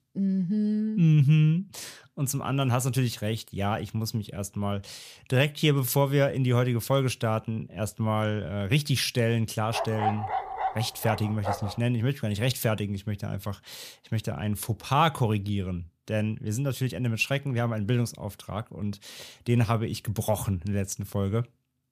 Mhm. Mhm. Und zum anderen hast du natürlich recht. Ja, ich muss mich erstmal direkt hier, bevor wir in die heutige Folge starten, erstmal äh, richtig stellen, klarstellen, rechtfertigen möchte ich es nicht nennen. Ich möchte mich gar nicht rechtfertigen. Ich möchte einfach, ich möchte ein Fauxpas korrigieren, denn wir sind natürlich Ende mit Schrecken. Wir haben einen Bildungsauftrag und den habe ich gebrochen in der letzten Folge,